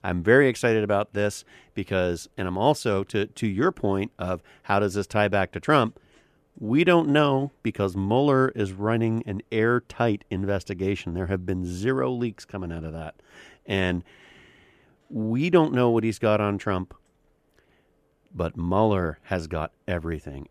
i'm very excited about this because and i'm also to, to your point of how does this tie back to trump we don't know because mueller is running an airtight investigation there have been zero leaks coming out of that and we don't know what he's got on trump but Mueller has got everything